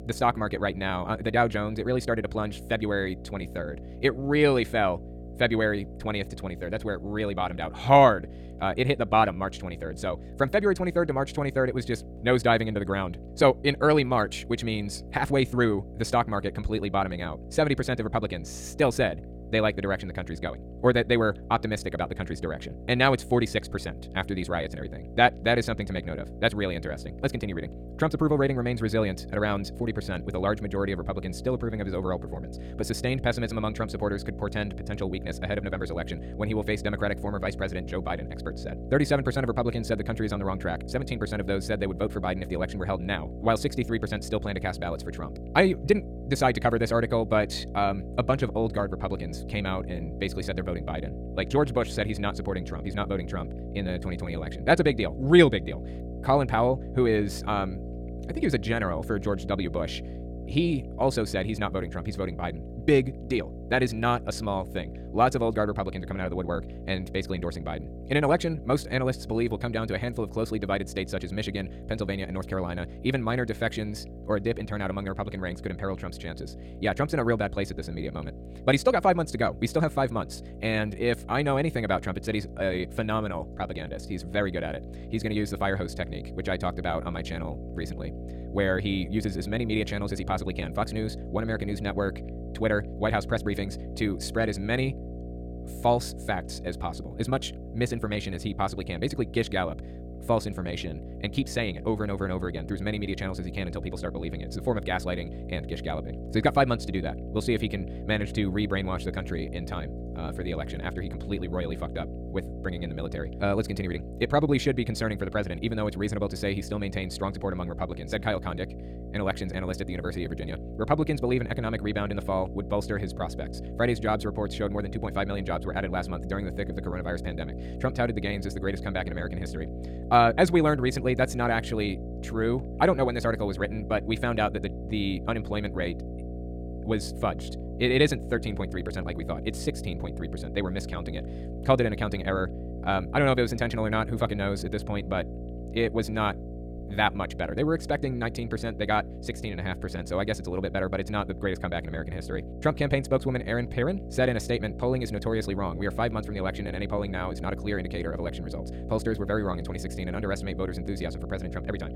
the stock market right now. Uh, the Dow Jones. It really started to plunge February twenty third. It really fell February 20th to 23rd. That's where it really bottomed out hard. Uh, it hit the bottom March 23rd. So from February 23rd to March 23rd, it was just nosediving into the ground. So in early March, which means halfway through the stock market completely bottoming out, 70% of Republicans still said they like the direction the country's going. Or that they were optimistic about the country's direction. And now it's 46% after these riots and everything. That, that is something to make note of. That's really interesting. Let's continue reading. Trump's approval rating remains resilient at around 40%, with a large majority of Republicans still approving of his overall performance. But sustained pessimism among Trump supporters could portend potential weakness ahead of November's election when he will face Democratic former Vice President Joe Biden, experts said. 37% of Republicans said the country is on the wrong track. 17% of those said they would vote for Biden if the election were held now. While 63% still plan to cast ballots for Trump, I didn't decide to cover this article, but um, a bunch of old guard Republicans came out and basically said they're voting Biden. Like George Bush said he's not supporting Trump. He's not voting Trump in the 2020 election. That's a big deal, real big deal. Colin Powell, who is, um, I think he was a general for George W. Bush. He also said he's not voting Trump, he's voting Biden. Big deal. That is not a small thing. Lots of old guard Republicans are coming out of the woodwork and basically endorsing Biden. In an election, most analysts believe will come down to a handful of closely divided states such as Michigan, Pennsylvania, and North Carolina. Even minor defections or a dip in turnout among the Republican ranks could imperil Trump's chances. Yeah, Trump's in a real bad place at this immediate moment. But he's still got five months to go. We still have five months. And if I know anything about Trump, it's that he's a phenomenal propagandist. He's very good at it. He's going to use the fire hose technique, which I talked about on my channel recently, where he uses as many media channels as he possibly can Fox News, One American News Network, Twitter, White House press briefings. To spread as many false facts as possible, as much misinformation as he possibly can. Basically, gish gallop false information and keep saying it over and over and over again through as many media channels as he can until people start believing it. It's a form of gaslighting and gish galloping. So he's got five months to do that. We'll see if he can manage to re brainwash the country in time. Uh, for the election after he completely royally fucked up with bringing in the military. Uh, let's continue reading. It probably should be concerning for the president, even though it's reasonable to say he still maintains strong support among Republicans, said Kyle Kondik, an elections analyst at the University of Virginia. Republicans believe an economic rebound in the fall would bolster his prospects. Friday's jobs reports showed more than 2.5 million jobs were added last month during the thick of the coronavirus pandemic. Trump touted the gains as the greatest comeback in American history. Uh, as we learned recently, that's not actually true. I don't know when this article was written, but we found out that the, the unemployment rate was fudged. It, it isn't 13.3% like we thought. It's 16.3%. They were miscounting it, called it an accounting error. Um, I don't know if it was intentional or not. Who fucking knows at this point? But it was not that much better. They were expecting 19%. They got 16.5%. So I guess it's a little bit better, but it's not the greatest comeback in American history. Trump campaign spokeswoman Erin Perrin said in a statement, Polling is notoriously wrong. We are five months from the election, and any polling now is not a clear indicator of election results. Pollsters were very wrong in 2016 and underestimate voters' enthusiasm for President Trump every time.